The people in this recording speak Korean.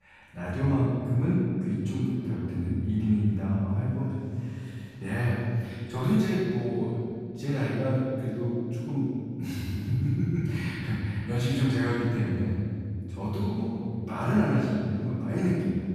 라디오만큼은 귀 쫑긋하고 듣는 일인입니다. 아이고 하죠. 예. 저도 이제 뭐제 나이가 그래도 조금 연식이 좀 돼가기 때문에 저도 뭐 말은 안 하지만 이런 걸 많이 느낍니다.